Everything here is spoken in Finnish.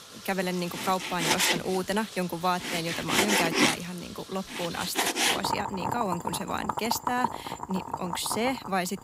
kävelen niin kuin kauppaan ja ostan uutena jonkun vaatteen, jota mä aion käyttää ihan niin kuin loppuun asti vuosia, niin kauan kuin se vaan kestää, niin onko se vai